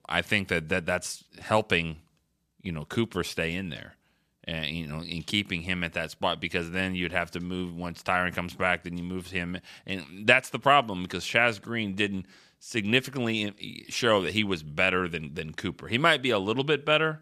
I think that that that's helping, you know, Cooper stay in there. And, you know, in keeping him at that spot because then you'd have to move once Tyron comes back, then you move him. And that's the problem because Shaz Green didn't significantly show that he was better than, than Cooper. He might be a little bit better,